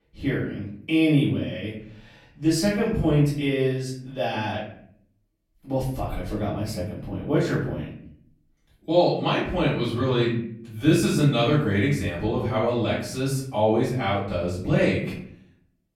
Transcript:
hearing. Anyway, the second point is that, well, fuck, I forgot my second point. What's your point? Well, my point was really this is another great example of how Alexis always outdoes Blake.